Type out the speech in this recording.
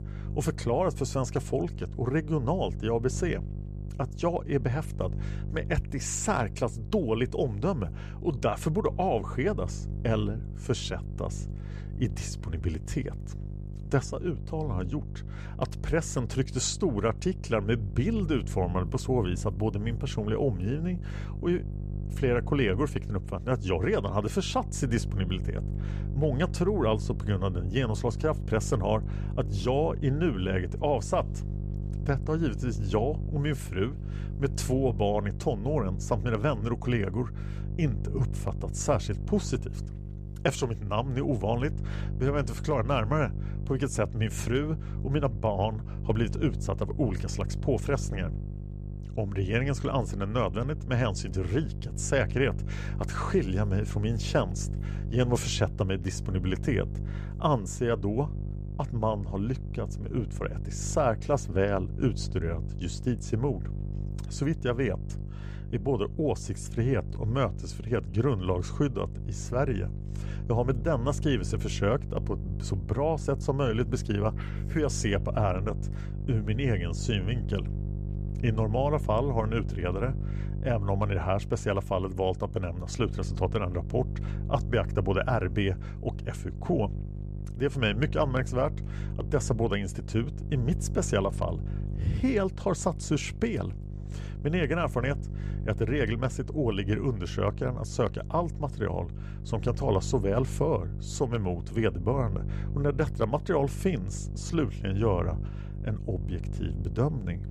och förklarat för svenska folket och regionalt i ABC att jag är behäftad med ett i särklass dåligt omdöme och därför borde avskedas eller försättas i disponibilitet. Dessa uttalanden har gjort att pressen tryckte stora artiklar med bild utformade på så vis att både min personliga omgivning och flera kollegor fick den uppfattning att jag redan hade försatts i disponibilitet. Många tror alltså på grund av den genomslagskraft pressen har att jag i nuläget är avsatt. Detta har givetvis jag och min fru med två barn i tonåren samt mina vänner och kollegor inte uppfattat särskilt positivt. Eftersom mitt namn är ovanligt behöver jag inte förklara närmare på vilket sätt min fru och mina barn har blivit utsatta för olika slags påfrestningar. Om regeringen skulle anse det nödvändigt med hänsyn till rikets säkerhet att skilja mig från min tjänst genom att försätta mig i disponibilitet, anser jag då att man har lyckats med att utföra ett i särklass väl utstuderat justitiemord. Såvitt jag vet är både åsiktsfrihet och mötesfrihet grundlagsskyddat i Sverige. Jag har med denna skrivelse försökt att på ett så bra sätt som möjligt beskriva hur jag ser på ärendet ur min egen synvinkel. I normala fall har en utredare, även om man i det här speciella fallet valt att benämna slutresultatet en rapport, att beakta både RB och FUK. Det är för mig mycket anmärkningsvärt att dessa båda institut i mitt speciella fall helt har satts ur spel. Min egen erfarenhet är att det regelmässigt åligger undersökaren att söka allt material som kan tala såväl för som emot vederbörande och när detta material finns slutligen göra en objektiv bedömning.